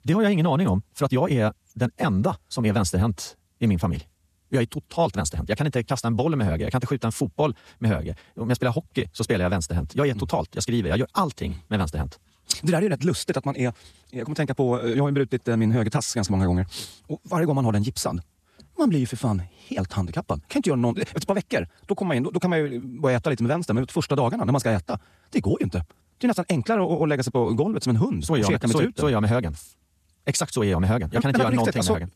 Det har jag ingen aning om för att jag är den enda som är vänsterhänt i min familj. Jag är totalt vänsterhänt. Jag kan inte kasta en boll med höger. Jag kan inte skjuta en fotboll med höger. Om jag spelar hockey så spelar jag vänsterhänt. Jag är totalt, jag skriver, jag gör allting med vänsterhänt. Det där är ju rätt lustigt att man är... Jag kommer tänka på, jag har ju brutit min tass ganska många gånger. Och varje gång man har den gipsad, man blir ju för fan helt handikappad. Kan inte göra någonting... Efter ett par veckor. Då, kommer man in, då, då kan man ju börja äta lite med vänster men de första dagarna när man ska äta, det går ju inte. Det är nästan enklare att, att lägga sig på golvet som en hund så och jag käka med, så med truten. Är, så gör jag med högen. Exakt så gör jag med högen. Jag kan inte Nej, men, göra riktigt, någonting alltså, med högen.